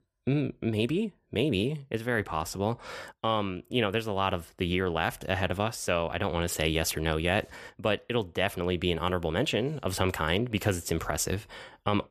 Maybe, maybe. It's very possible. Um, you know, there's a lot of the year left ahead of us, so I don't want to say yes or no yet. But it'll definitely be an honorable mention of some kind because it's impressive. Um,